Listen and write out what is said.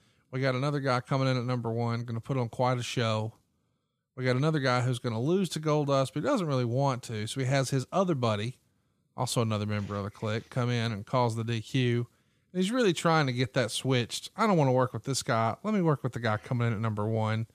We got another guy coming in at number one, gonna put on quite a show. We got another guy who's gonna lose to Goldust, but he doesn't really want to. So he has his other buddy, also another member of the clique, come in and calls the DQ. And he's really trying to get that switched. I don't wanna work with this guy. Let me work with the guy coming in at number one.